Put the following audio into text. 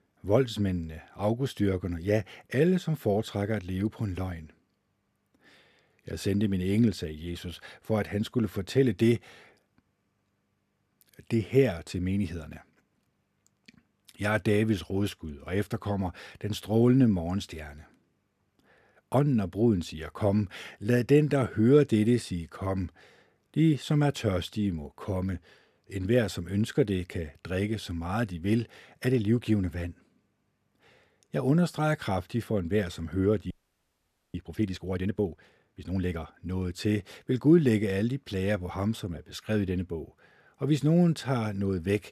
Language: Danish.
Voldsmændene, augustyrkerne, ja, alle som foretrækker at leve på en løgn. Jeg sendte min engel, sagde Jesus, for at han skulle fortælle det, det her til menighederne. Jeg er Davids rådskud, og efterkommer den strålende morgenstjerne. Ånden og bruden siger, kom, lad den, der hører dette, sige, kom. De, som er tørstige, må komme. En hver, som ønsker det, kan drikke så meget de vil af det livgivende vand. Jeg understreger kraftigt for en hver, som hører de profetiske ord i denne bog. Hvis nogen lægger noget til, vil Gud lægge alle de plager på ham, som er beskrevet i denne bog. Og hvis nogen tager noget væk,